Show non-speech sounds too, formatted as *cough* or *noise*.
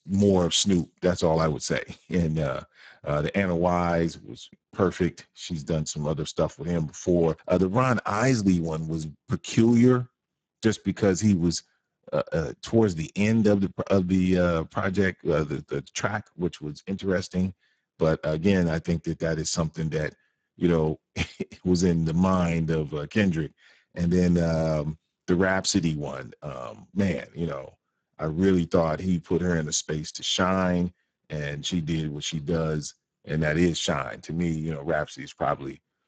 more of snoop that's all i would say and uh uh the anna wise was perfect she's done some other stuff with him before uh the ron isley one was peculiar just because he was uh, uh towards the end of the of the uh project uh the, the track which was interesting but again i think that that is something that you know *laughs* it was in the mind of uh kendrick and then um the Rhapsody one um, man you know I really thought he put her in a space to shine and she did what she does and that is shine to me you know Rhapsody is probably